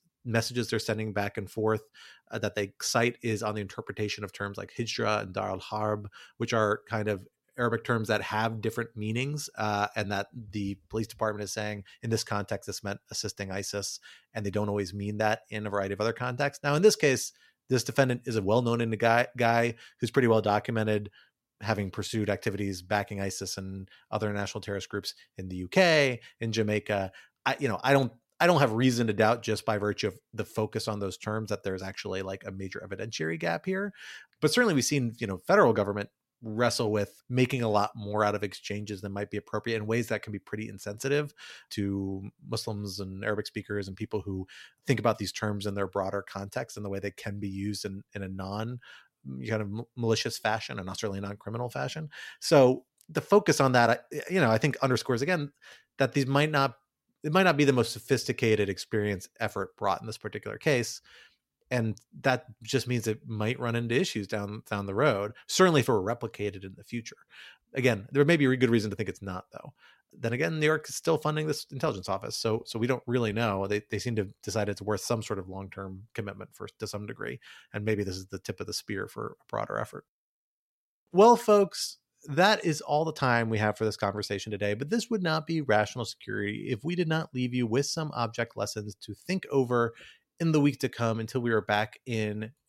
Messages they're sending back and forth uh, that they cite is on the interpretation of terms like hijra and dar al harb, which are kind of Arabic terms that have different meanings, uh, and that the police department is saying in this context this meant assisting ISIS, and they don't always mean that in a variety of other contexts. Now, in this case, this defendant is a well-known guy, guy who's pretty well documented, having pursued activities backing ISIS and other national terrorist groups in the UK, in Jamaica. I, you know, I don't. I don't have reason to doubt, just by virtue of the focus on those terms, that there's actually like a major evidentiary gap here. But certainly, we've seen you know federal government wrestle with making a lot more out of exchanges than might be appropriate in ways that can be pretty insensitive to Muslims and Arabic speakers and people who think about these terms in their broader context and the way they can be used in, in a non kind of malicious fashion, not certainly non criminal fashion. So the focus on that, you know, I think underscores again that these might not. It might not be the most sophisticated experience effort brought in this particular case, and that just means it might run into issues down down the road. Certainly, for were replicated in the future. Again, there may be a good reason to think it's not, though. Then again, New York is still funding this intelligence office, so so we don't really know. They they seem to have decided it's worth some sort of long term commitment for to some degree, and maybe this is the tip of the spear for a broader effort. Well, folks. That is all the time we have for this conversation today. But this would not be rational security if we did not leave you with some object lessons to think over in the week to come until we are back in